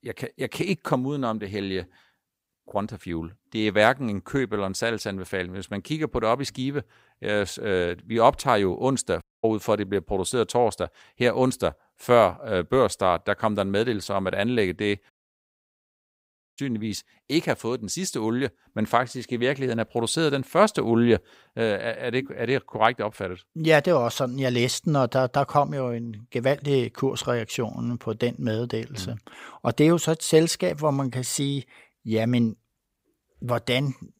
jeg kan, jeg kan ikke komme udenom det helge quantafuel, det er hverken en køb, eller en salgsanbefaling, hvis man kigger på det op i skive, øh, vi optager jo onsdag, forud for at det bliver produceret torsdag, her onsdag, før øh, børsstart, der kom der en meddelelse om, at anlægget det sandsynligvis ikke have fået den sidste olie, men faktisk i virkeligheden have produceret den første olie. Øh, er det er det korrekt opfattet? Ja, det var også sådan, jeg læste den, og der, der kom jo en gevaldig kursreaktion på den meddelelse. Mm. Og det er jo så et selskab, hvor man kan sige, jamen, hvordan